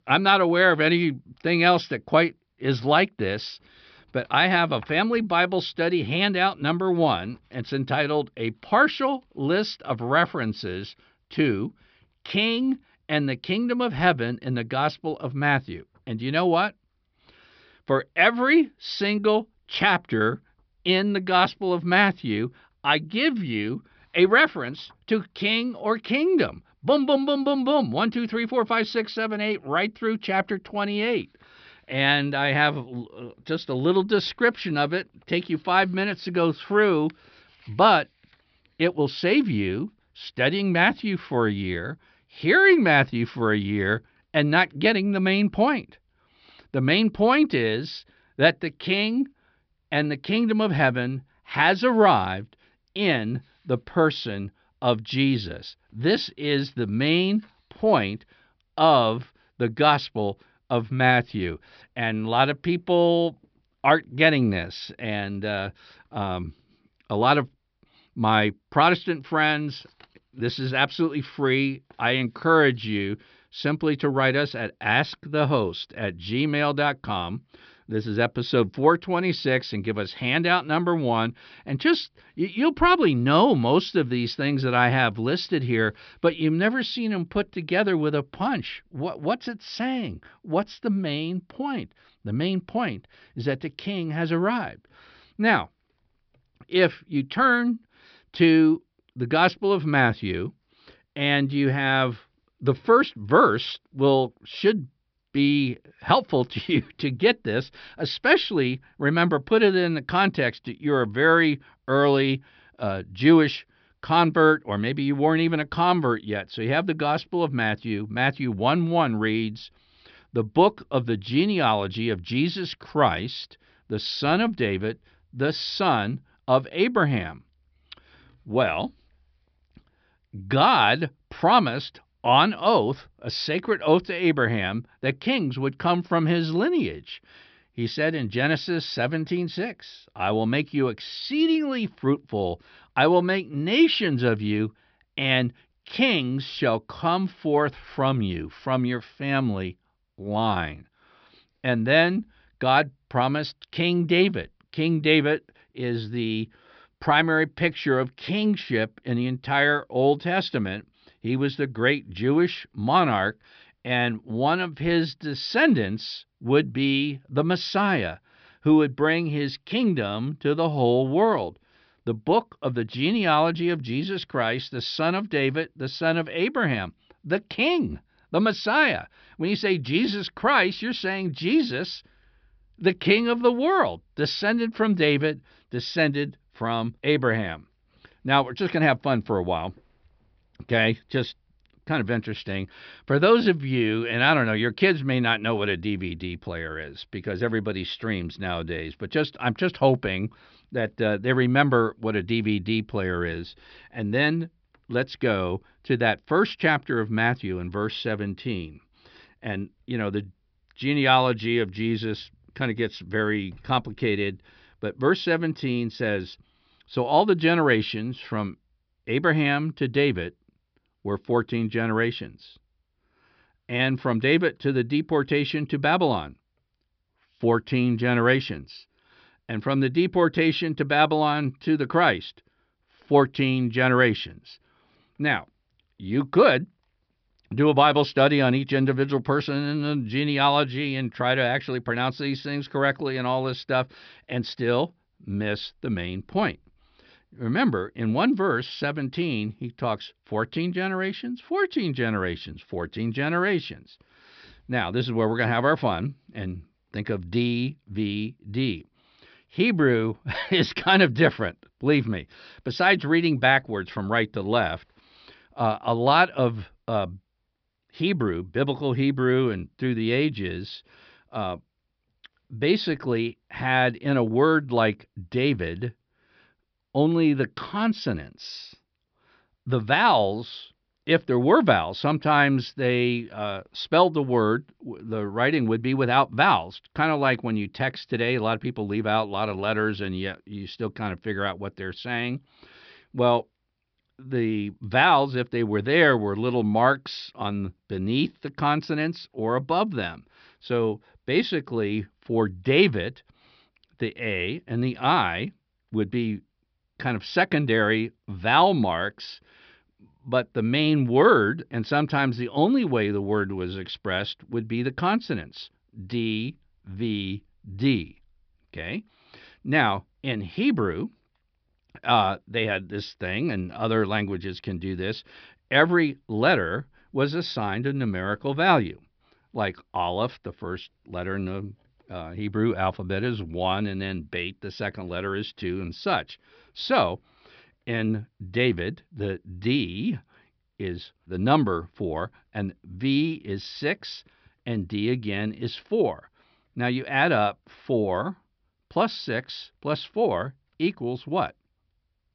i'm not aware of anything else that quite is like this but i have a family bible study handout number one it's entitled a partial list of references to king and the kingdom of heaven in the gospel of Matthew. And you know what? For every single chapter in the gospel of Matthew, I give you a reference to king or kingdom. Boom, boom, boom, boom, boom. One, two, three, four, five, six, seven, eight, right through chapter 28. And I have just a little description of it, take you five minutes to go through, but it will save you studying Matthew for a year. Hearing Matthew for a year and not getting the main point. The main point is that the King and the Kingdom of Heaven has arrived in the person of Jesus. This is the main point of the Gospel of Matthew. And a lot of people aren't getting this. And uh, um, a lot of my Protestant friends, this is absolutely free. I encourage you simply to write us at askthehost at gmail.com. This is episode 426, and give us handout number one. And just, you'll probably know most of these things that I have listed here, but you've never seen them put together with a punch. What's it saying? What's the main point? The main point is that the king has arrived. Now, if you turn to the Gospel of Matthew, and you have the first verse will should be helpful to you to get this, especially remember, put it in the context that you're a very early uh, Jewish convert, or maybe you weren't even a convert yet. So you have the Gospel of Matthew. Matthew 1:1 1, 1 reads: the book of the genealogy of Jesus Christ, the son of David, the son of Abraham. Well, God promised on oath a sacred oath to Abraham that kings would come from his lineage he said in Genesis 17:6 I will make you exceedingly fruitful I will make nations of you and kings shall come forth from you from your family line and then God promised King David King David is the Primary picture of kingship in the entire Old Testament. He was the great Jewish monarch, and one of his descendants would be the Messiah, who would bring his kingdom to the whole world. The book of the genealogy of Jesus Christ, the son of David, the son of Abraham, the king, the Messiah. When you say Jesus Christ, you're saying Jesus, the king of the world, descended from David, descended from. From Abraham. Now, we're just going to have fun for a while. Okay. Just kind of interesting. For those of you, and I don't know, your kids may not know what a DVD player is because everybody streams nowadays, but just I'm just hoping that uh, they remember what a DVD player is. And then let's go to that first chapter of Matthew in verse 17. And, you know, the genealogy of Jesus kind of gets very complicated, but verse 17 says, so, all the generations from Abraham to David were 14 generations. And from David to the deportation to Babylon, 14 generations. And from the deportation to Babylon to the Christ, 14 generations. Now, you could do a Bible study on each individual person in the genealogy and try to actually pronounce these things correctly and all this stuff and still miss the main point. Remember, in one verse, 17, he talks 14 generations, 14 generations, 14 generations. Now, this is where we're going to have our fun and think of D, V, D. Hebrew is kind of different, believe me. Besides reading backwards from right to left, uh, a lot of uh, Hebrew, biblical Hebrew, and through the ages, uh, basically had in a word like David, only the consonants. The vowels, if there were vowels, sometimes they uh, spelled the word, the writing would be without vowels, kind of like when you text today. A lot of people leave out a lot of letters and yet you still kind of figure out what they're saying. Well, the vowels, if they were there, were little marks on beneath the consonants or above them. So basically, for David, the A and the I would be. Kind of secondary vowel marks, but the main word, and sometimes the only way the word was expressed, would be the consonants D, V, D. Okay? Now, in Hebrew, uh, they had this thing, and other languages can do this. Every letter was assigned a numerical value, like Aleph, the first letter in the uh, Hebrew alphabet is one, and then bait, the second letter is two, and such. So in David, the D is the number four, and V is six, and D again is four. Now you add up four plus six plus four equals what?